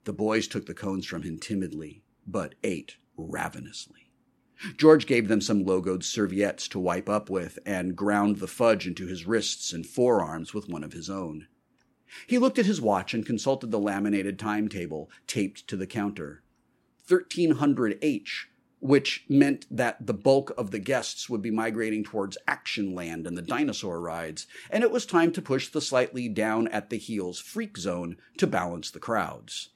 The boys took the cones from him timidly, but ate ravenously. George gave them some logoed serviettes to wipe up with and ground the fudge into his wrists and forearms with one of his own. He looked at his watch and consulted the laminated timetable taped to the counter. 1300 H, which meant that the bulk of the guests would be migrating towards Action Land and the dinosaur rides, and it was time to push the slightly down at the heels freak zone to balance the crowds.